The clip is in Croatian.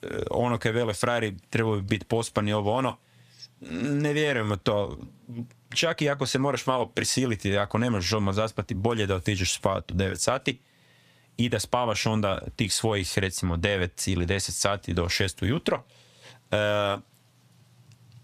ono kaj vele frajeri trebao bi biti pospani ovo ono, ne vjerujem to. Čak i ako se moraš malo prisiliti, ako nemaš možeš zaspati, bolje da otiđeš spavati u 9 sati i da spavaš onda tih svojih recimo 9 ili 10 sati do 6 ujutro. E,